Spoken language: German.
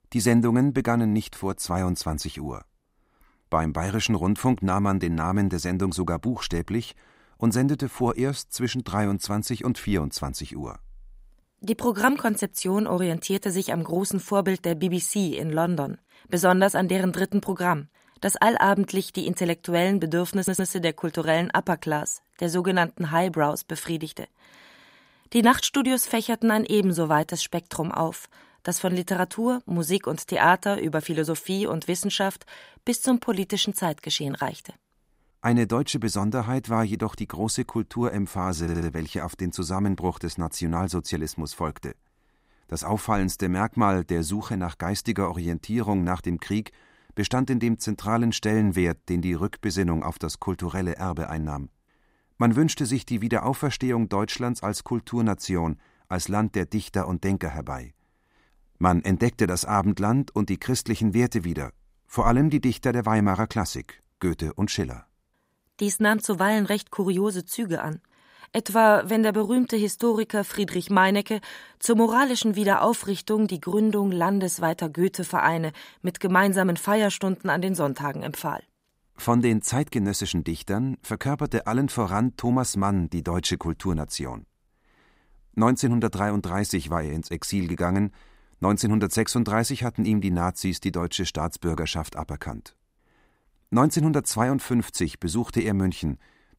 Die Sendungen begannen nicht vor 22 Uhr. Beim Bayerischen Rundfunk nahm man den Namen der Sendung sogar buchstäblich und sendete vorerst zwischen 23 und 24 Uhr. Die Programmkonzeption orientierte sich am großen Vorbild der BBC in London, besonders an deren dritten Programm, das allabendlich die intellektuellen Bedürfnisse der kulturellen Upper Class, der sogenannten Highbrows, befriedigte. Die Nachtstudios fächerten ein ebenso weites Spektrum auf, das von Literatur, Musik und Theater über Philosophie und Wissenschaft bis zum politischen Zeitgeschehen reichte. Eine deutsche Besonderheit war jedoch die große Kulturemphase, welche auf den Zusammenbruch des Nationalsozialismus folgte. Das auffallendste Merkmal der Suche nach geistiger Orientierung nach dem Krieg bestand in dem zentralen Stellenwert, den die Rückbesinnung auf das kulturelle Erbe einnahm. Man wünschte sich die Wiederauferstehung Deutschlands als Kulturnation, als Land der Dichter und Denker herbei. Man entdeckte das Abendland und die christlichen Werte wieder, vor allem die Dichter der Weimarer Klassik, Goethe und Schiller. Dies nahm zuweilen recht kuriose Züge an, etwa wenn der berühmte Historiker Friedrich Meinecke zur moralischen Wiederaufrichtung die Gründung landesweiter Goethe Vereine mit gemeinsamen Feierstunden an den Sonntagen empfahl. Von den zeitgenössischen Dichtern verkörperte allen voran Thomas Mann die deutsche Kulturnation. 1933 war er ins Exil gegangen, 1936 hatten ihm die Nazis die deutsche Staatsbürgerschaft aberkannt. 1952 besuchte er München,